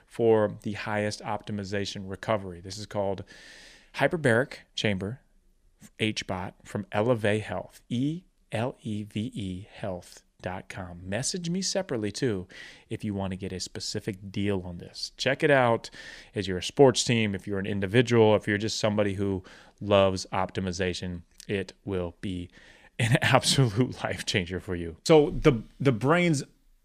for the highest optimization recovery this is called... Hyperbaric chamber Hbot from EleveHealth, health e l e v e health.com message me separately too if you want to get a specific deal on this check it out as you're a sports team if you're an individual if you're just somebody who loves optimization it will be an absolute life changer for you so the the brains